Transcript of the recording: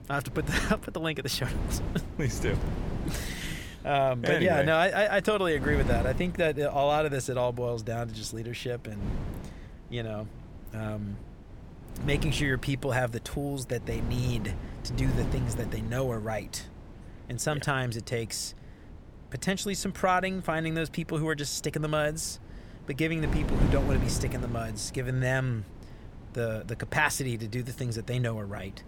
I have to put the, I'll put the link at the show notes. Please do. Um, but anyway. yeah, no, I, I, I totally agree with that. I think that a lot of this it all boils down to just leadership and you know, um, making sure your people have the tools that they need to do the things that they know are right. And sometimes yeah. it takes potentially some prodding, finding those people who are just sticking the muds, but giving the people who don't want to be sticking the muds, giving them the the capacity to do the things that they know are right.